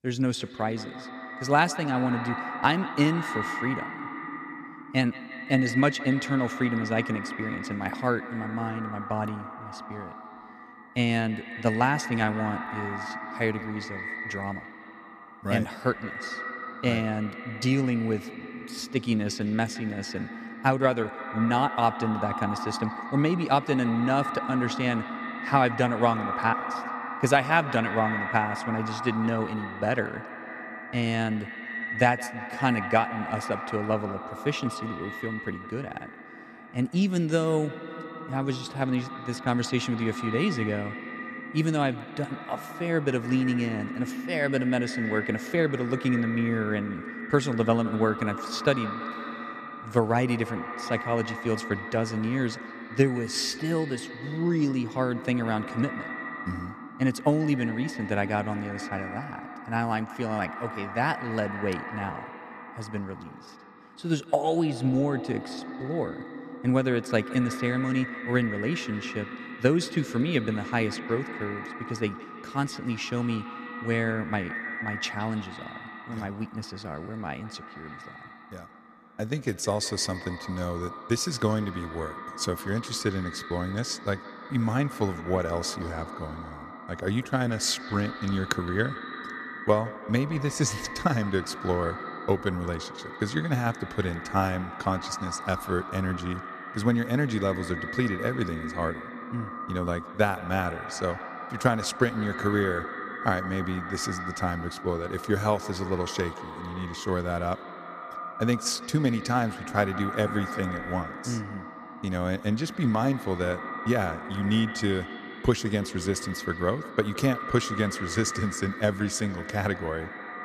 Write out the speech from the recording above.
no surprises. Because last thing I want to do, I'm in for freedom and, and as much internal freedom as I can experience in my heart, in my mind, in my body, in my spirit. And the last thing I want is higher degrees of drama. Right. And hurtness and right. dealing with stickiness and messiness. And I would rather not opt into that kind of system or maybe opt in enough to understand how I've done it wrong in the past. Because I have done it wrong in the past when I just didn't know any better. And that's kind of gotten us up to a level of proficiency that we're feeling pretty good at. And even though you know, I was just having these, this conversation with you a few days ago. Even though I've done a fair bit of leaning in and a fair bit of medicine work and a fair bit of looking in the mirror and personal development work and I've studied a variety of different psychology fields for a dozen years, there was still this really hard thing around commitment. Mm-hmm. And it's only been recent that I got on the other side of that, and I'm feeling like, okay, that lead weight now has been released. So there's always more to explore. And whether it's like in the ceremony or in relationship, those two for me have been the highest growth curves because they constantly show me where my, my challenges are, where yeah. my weaknesses are, where my insecurities lie. Yeah. I think it's also something to know that this is going to be work. So if you're interested in exploring this, like be mindful of what else you have going on. Like, are you trying to sprint in your career? Well, maybe this isn't the time to explore open relationship because you're going to have to put in time, consciousness, effort, energy. Because when your energy levels are depleted, everything is harder. Mm. You know, like that matters. So if you're trying to sprint in your career, all right, maybe this is the time to explore that. If your health is a little shaky and you need to shore that up, I think too many times we try to do everything at once, Mm -hmm. you know, and, and just be mindful that, yeah, you need to push against resistance for growth, but you can't push against resistance in every single category